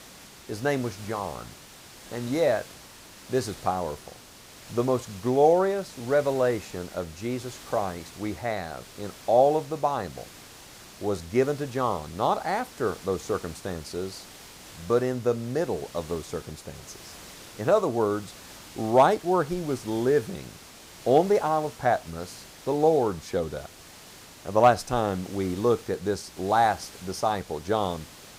His name was John. And yet, this is powerful the most glorious revelation of Jesus Christ we have in all of the bible was given to John not after those circumstances but in the middle of those circumstances in other words right where he was living on the isle of patmos the lord showed up and the last time we looked at this last disciple John